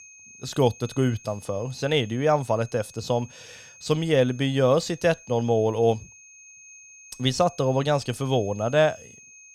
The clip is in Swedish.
skottet går utanför. Sen är det ju i anfallet efter som Gällby gör sitt 1-0-mål och vi satt där och var ganska förvånade,